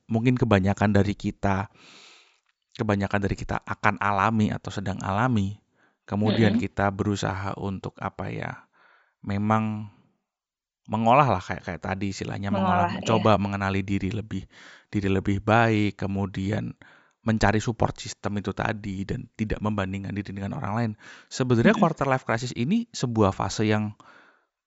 mungkin kebanyakan dari kita, kebanyakan dari kita akan alami atau sedang alami. Kemudian hmm. kita berusaha untuk apa ya, memang mengolah lah kayak kayak tadi istilahnya mengolah, ya. coba mengenali diri lebih diri lebih baik kemudian mencari support sistem itu tadi dan tidak membandingkan diri dengan orang lain sebenarnya quarter life crisis ini sebuah fase yang